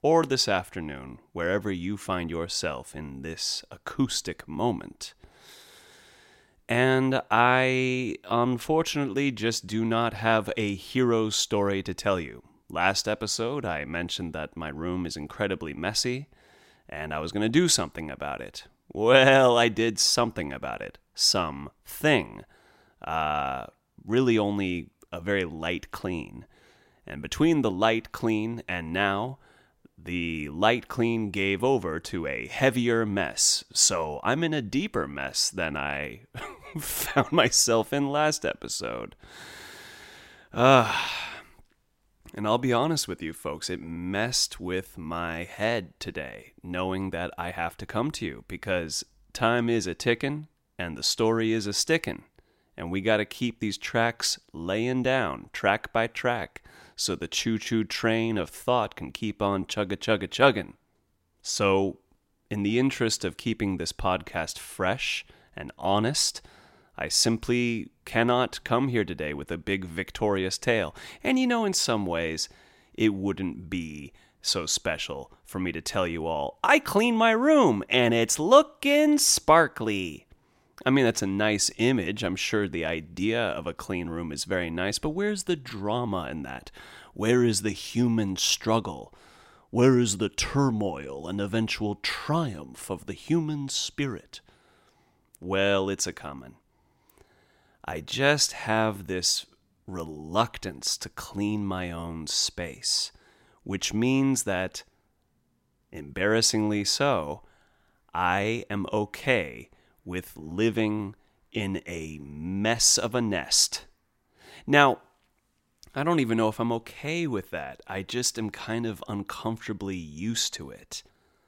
or this afternoon wherever you find yourself in this acoustic moment and i unfortunately just do not have a hero story to tell you. Last episode i mentioned that my room is incredibly messy and i was going to do something about it. Well, i did something about it. Something. Uh really only a very light clean. And between the light clean and now, the light clean gave over to a heavier mess. So i'm in a deeper mess than i found myself in last episode. Uh and I'll be honest with you folks, it messed with my head today knowing that I have to come to you because time is a tickin and the story is a stickin and we got to keep these tracks layin down track by track so the choo-choo train of thought can keep on chugga-chugga-chuggin. So, in the interest of keeping this podcast fresh and honest, I simply cannot come here today with a big victorious tale. And you know, in some ways, it wouldn't be so special for me to tell you all I clean my room and it's looking sparkly. I mean, that's a nice image. I'm sure the idea of a clean room is very nice, but where's the drama in that? Where is the human struggle? Where is the turmoil and eventual triumph of the human spirit? Well, it's a common. I just have this reluctance to clean my own space, which means that, embarrassingly so, I am okay with living in a mess of a nest. Now, I don't even know if I'm okay with that. I just am kind of uncomfortably used to it.